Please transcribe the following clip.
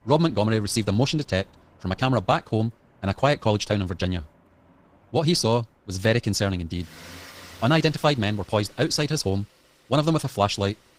Rob Montgomery received a motion detect from a camera back home in a quiet college town in Virginia what he saw was very concerning indeed unidentified men were poised outside his home one of them with a flashlight